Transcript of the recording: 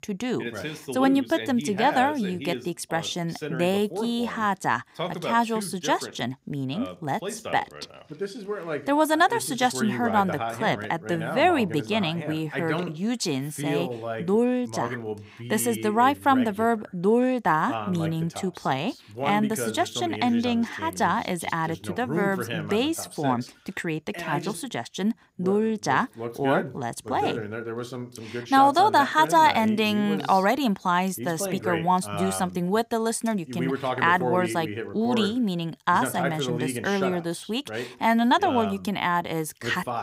to do. So when you put them together, you get the expression "degi hata, a casual suggestion meaning "let's bet." There was another suggestion heard on the clip at the very beginning. We heard Yujin say nolja this is derived from the verb durda meaning to play and the suggestion ending haja is added to the verb's base form to create the casual suggestion 놀자 or let's play now, although the hata ending already implies the speaker wants to do something with the listener, you can add words like uri, meaning us. I mentioned this earlier this week. And another word you can add is